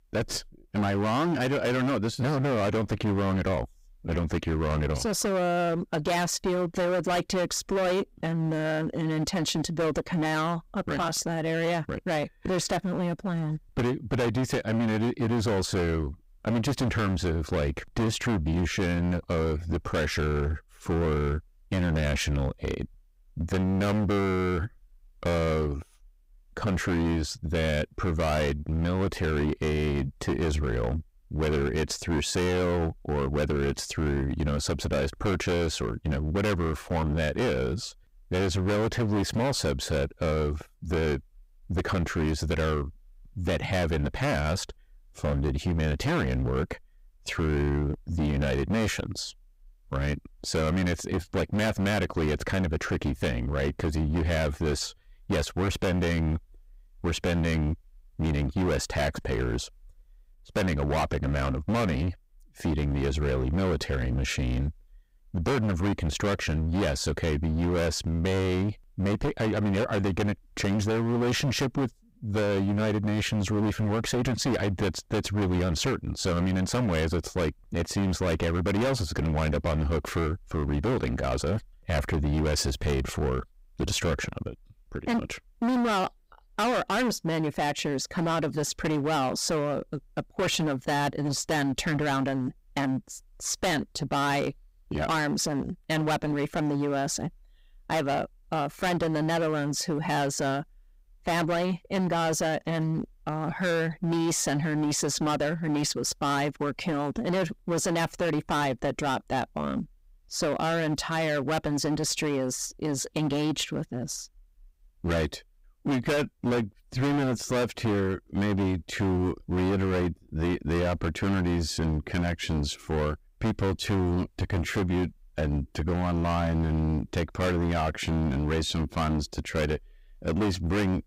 that's. Am I wrong? I don't. I don't know. This is... no, no. I don't think you're wrong at all. I don't think you're wrong at all. It's also a, a gas field they would like to exploit, and the, an intention to build a canal right. across that area. Right. right. There's definitely a plan. But it, but I do say, I mean, it, it is also. I mean, just in terms of like distribution of the pressure for international aid, the number of. Countries that provide military aid to Israel, whether it's through sale or whether it's through you know subsidized purchase or you know whatever form that is, that is a relatively small subset of the the countries that are that have in the past funded humanitarian work through the United Nations, right? So I mean, it's it's like mathematically it's kind of a tricky thing, right? Because you have this. Yes, we're spending, we're spending, meaning U.S. taxpayers spending a whopping amount of money feeding the Israeli military machine. The burden of reconstruction, yes, okay. The U.S. may may pay. I, I mean, are they going to change their relationship with the United Nations Relief and Works Agency? I, that's that's really uncertain. So, I mean, in some ways, it's like it seems like everybody else is going to wind up on the hook for, for rebuilding Gaza after the U.S. has paid for the destruction of it. Pretty and much. meanwhile, our arms manufacturers come out of this pretty well. so a, a portion of that is then turned around and, and spent to buy yeah. arms and, and weaponry from the u.s. i have a, a friend in the netherlands who has a family in gaza, and uh, her niece and her niece's mother, her niece was five, were killed, and it was an f-35 that dropped that bomb. so our entire weapons industry is is engaged with this. Right. We've got like 3 minutes left here maybe to reiterate the the opportunities and connections for people to to contribute and to go online and take part in the auction and raise some funds to try to at least bring